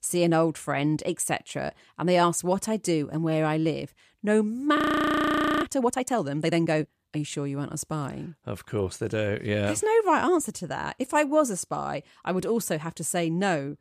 see an old friend, etc., and they ask what I do and where I live, no matter what I tell them, they then go, are you sure you aren't a spy? Of course they don't, yeah. There's no right answer to that. If I was a spy, I would also have to say no,